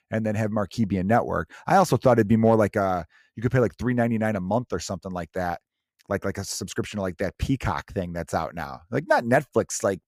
and then have Marquis be a network. I also thought it'd be more like a you could pay like $3.99 a month or something like that like like a subscription like that peacock thing that's out now like not netflix like